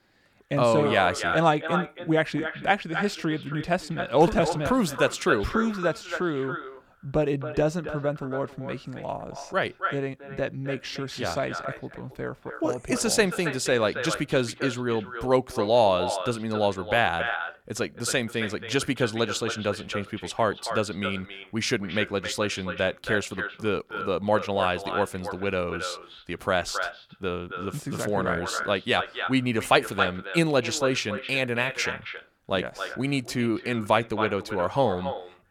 And oh so, yeah, I see. And like, and we actually, actually, the history of the New Testament, Old Pro- Testament, proves that that's true. Proves that that's true, but it doesn't prevent the Lord from making laws, right? That it, that make sure is yeah. equitable and fair for well, all people. It's the same thing to say like just because Israel broke the laws doesn't mean the laws were bad. It's like the same thing. It's like just because legislation doesn't change people's hearts doesn't mean we shouldn't make legislation that cares for the, the, the marginalized, the orphans, the widows, the oppressed, the, the, the exactly foreigners. Right. Like, yeah, we need to fight for them in legislation and in action. Like, yes. we need to invite the widow to our home